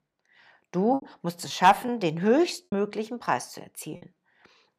du musst es schaffen, den höchstmöglichen Preis zu erzielen.